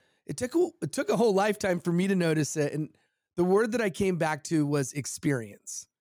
it took, it took a whole lifetime for me to notice it. And the word that I came back to was experience.